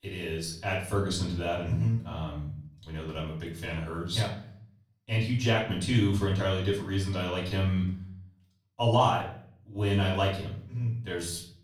it is. Add Ferguson to that, and mm-hmm. um, we know that I'm a big fan of hers. Yeah. And Hugh Jackman, too, for entirely different reasons. I like him a lot when I like him. Mm-hmm. There's